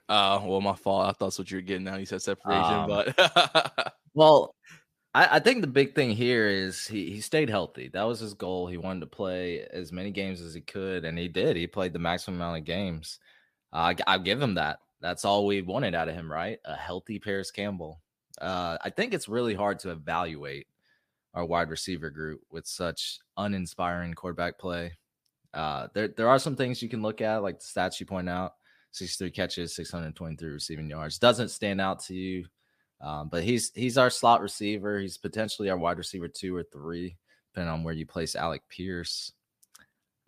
Uh, well, my fault. I thought that's what you were getting. Now he said separation, um, but well, I, I think the big thing here is he, he stayed healthy. That was his goal. He wanted to play as many games as he could, and he did. He played the maximum amount of games. Uh, I, I give him that. That's all we wanted out of him, right? A healthy Paris Campbell. Uh, I think it's really hard to evaluate our wide receiver group with such uninspiring quarterback play. Uh, there, there, are some things you can look at, like the stats you point out: sixty-three catches, six hundred twenty-three receiving yards. Doesn't stand out to you, uh, but he's he's our slot receiver. He's potentially our wide receiver two or three, depending on where you place Alec Pierce.